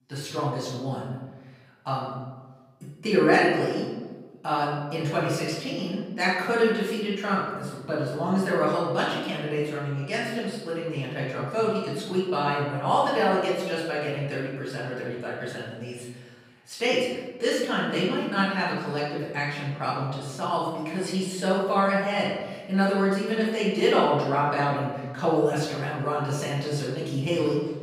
the strongest one. Um, theoretically, uh, in 2016, that could have defeated Trump. As, but as long as there were a whole bunch of candidates running against him, splitting the anti Trump vote, he could squeak by and win all the delegates just by getting 30% or 35% in these states. This time, they might not have a collective action problem to solve because he's so far ahead. In other words, even if they did all drop out and coalesce around Ron DeSantis or Nikki Haley,